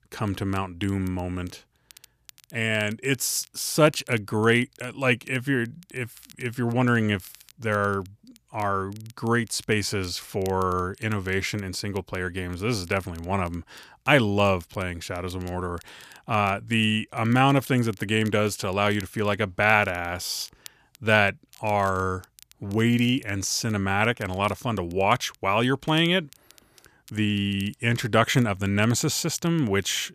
come to Mount Doom moment. And it's such a great like if you're if if you're wondering if there are are great spaces for innovation in single player games, this is definitely one of them. I love playing Shadows of Mordor. Uh, the amount of things that the game does to allow you to feel like a badass, that are weighty and cinematic and a lot of fun to watch while you're playing it, the introduction of the nemesis system, which